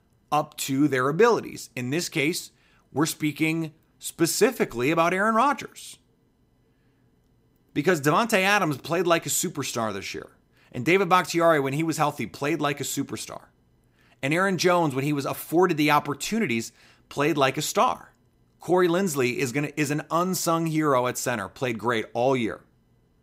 up to their abilities. In this case, we're speaking specifically about Aaron Rodgers because Devontae Adams played like a superstar this year, and David Bakhtiari, when he was healthy, played like a superstar, and Aaron Jones, when he was afforded the opportunities, played like a star. Corey Lindsley is, is an unsung hero at center, played great all year.